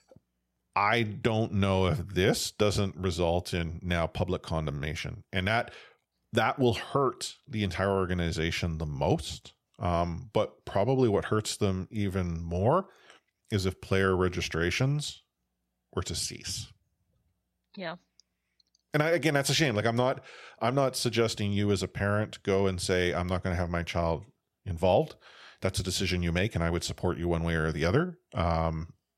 I don't know if this doesn't result in now public condemnation. And that that will hurt the entire organization the most. Um, but probably what hurts them even more is if player registrations were to cease. Yeah. And I, again that's a shame. Like I'm not I'm not suggesting you as a parent go and say I'm not going to have my child involved. That's a decision you make and I would support you one way or the other. Um